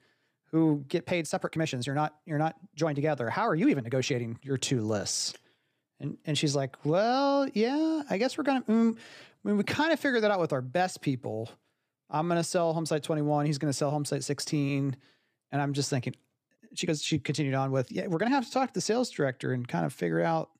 who get paid separate commissions you're not you're not joined together how are you even negotiating your two lists and and she's like well yeah i guess we're going mm, to when mean, we kind of figure that out with our best people i'm going to sell home site 21 he's going to sell home site 16 and i'm just thinking she goes she continued on with yeah we're going to have to talk to the sales director and kind of figure out